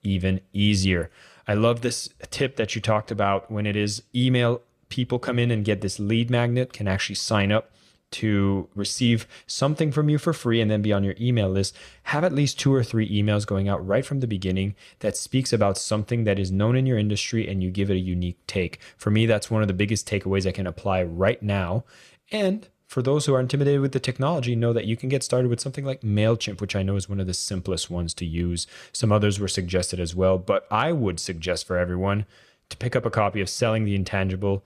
even easier. I love this tip that you talked about when it is email, people come in and get this lead magnet, can actually sign up. To receive something from you for free and then be on your email list, have at least two or three emails going out right from the beginning that speaks about something that is known in your industry and you give it a unique take. For me, that's one of the biggest takeaways I can apply right now. And for those who are intimidated with the technology, know that you can get started with something like MailChimp, which I know is one of the simplest ones to use. Some others were suggested as well, but I would suggest for everyone to pick up a copy of selling the intangible